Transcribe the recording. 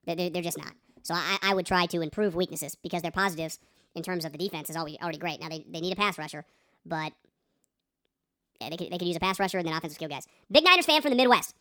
They're, they're, they're just not. So I, I would try to improve weaknesses because their positives in terms of the defense is already great. Now they, they need a pass rusher, but. Yeah, they could they could use a pass rusher and then offensive skill guys. Big Niners fan from the Midwest